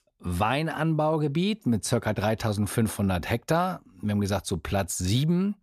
Weinanbaugebiet mit circa 3.500 Hektar. Wir haben gesagt so Platz sieben